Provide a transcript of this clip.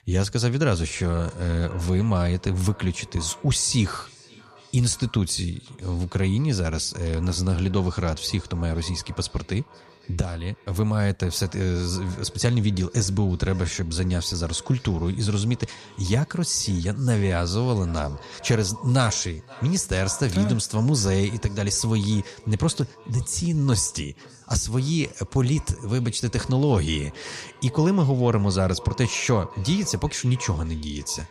я сказав відразу, що ви маєте виключити з усіх. Інституцій в Україні зараз, наглядових рад, всіх, хто має російські паспорти. Далі ви маєте все спеціальний відділ СБУ, треба, щоб зайнявся зараз культурою, і зрозуміти, як Росія нав'язувала нам через наші міністерства, відомства, музеї і так далі свої не просто нецінності, а свої політ, вибачте, технології. І коли ми говоримо зараз про те, що діється, поки що нічого не діється.